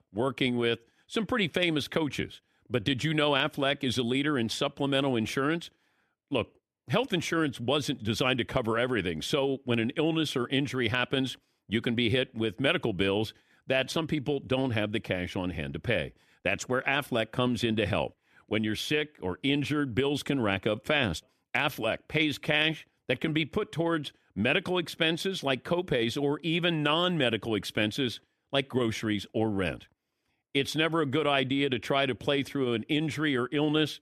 working with some pretty famous coaches. But did you know Affleck is a leader in supplemental insurance? Look, health insurance wasn't designed to cover everything. So when an illness or injury happens, you can be hit with medical bills that some people don't have the cash on hand to pay. That's where Affleck comes in to help. When you're sick or injured, bills can rack up fast. Affleck pays cash that can be put towards medical expenses like copays or even non medical expenses like groceries or rent. It's never a good idea to try to play through an injury or illness,